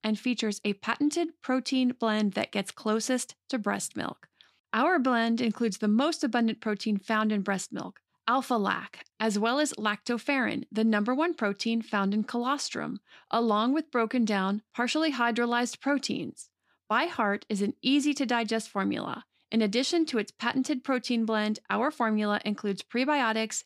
and features a patented protein blend that gets closest to breast milk. Our blend includes the most abundant protein found in breast milk, Alpha Lac, as well as Lactoferrin, the number one protein found in colostrum, along with broken down, partially hydrolyzed proteins. By Heart is an easy to digest formula. In addition to its patented protein blend, our formula includes prebiotics